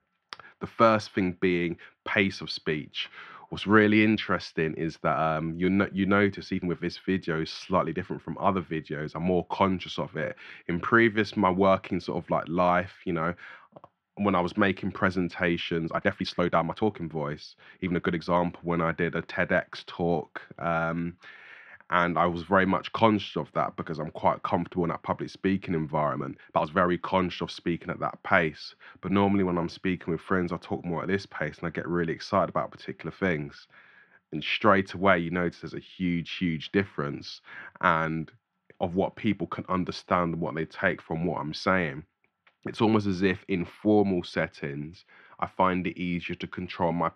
The first thing being pace of speech. What's really interesting is that um, you know, you notice even with this video it's slightly different from other videos. I'm more conscious of it. In previous my working sort of like life, you know, when I was making presentations, I definitely slowed down my talking voice. Even a good example when I did a TEDx talk. Um, and i was very much conscious of that because i'm quite comfortable in that public speaking environment but i was very conscious of speaking at that pace but normally when i'm speaking with friends i talk more at this pace and i get really excited about particular things and straight away you notice there's a huge huge difference and of what people can understand what they take from what i'm saying it's almost as if in formal settings I find it easier to control my